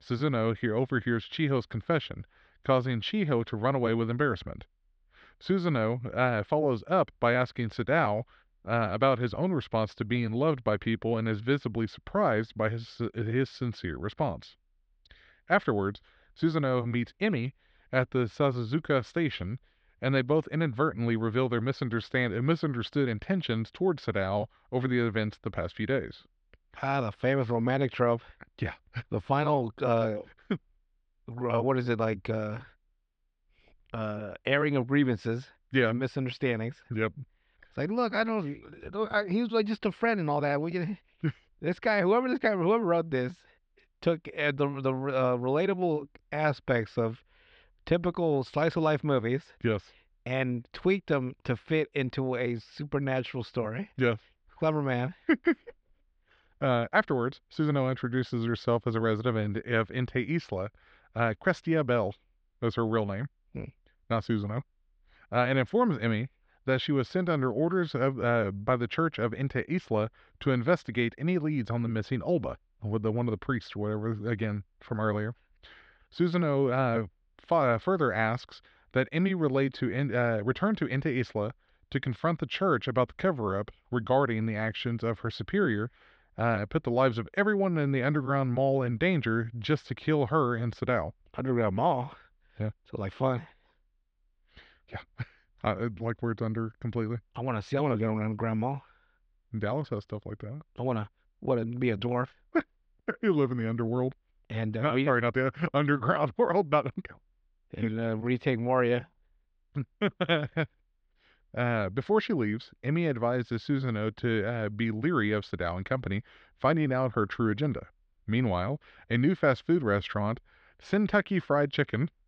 Suzuno overhears Chiho's confession, causing Chiho to run away with embarrassment. Suzuno uh, follows up by asking Sadao uh, about his own response to being loved by people and is visibly surprised by his, his sincere response. Afterwards, Suzuno meets Emmy at the Sazuzuka station, and they both inadvertently reveal their misunderstand misunderstood intentions towards Sadao over the events the past few days. Ah, the famous romantic trope. Yeah. The final, uh, uh what is it, like, uh, uh, airing of grievances. Yeah. And misunderstandings. Yep. It's Like, look, I don't, I, he was, like, just a friend and all that. We, this guy, whoever this guy, whoever wrote this, took uh, the, the uh, relatable aspects of Typical slice of life movies. Yes. And tweaked them to fit into a supernatural story. Yes. Clever man. uh, afterwards, Susano introduces herself as a resident of Ente Isla. Uh, Crestia Bell, that's her real name, hmm. not Susano, uh, and informs Emmy that she was sent under orders of uh, by the church of Ente Isla to investigate any leads on the missing Olba, the one of the priests, or whatever, again, from earlier. Susano. Uh, oh. Further asks that Emmy relate to in, uh, return to Inta Isla to confront the church about the cover-up regarding the actions of her superior, uh, put the lives of everyone in the underground mall in danger just to kill her and Sedal. Underground mall, yeah, So like fun, yeah, I like where it's under completely. I want to see. I want to go underground mall. And Dallas has stuff like that. I want to. Want to be a dwarf? you live in the underworld. And uh, no, oh, yeah. sorry, not the underground world, but. And uh, retake Maria. Uh Before she leaves, Emmy advises Susan o to uh, be leery of sadao and Company, finding out her true agenda. Meanwhile, a new fast food restaurant, Kentucky Fried Chicken,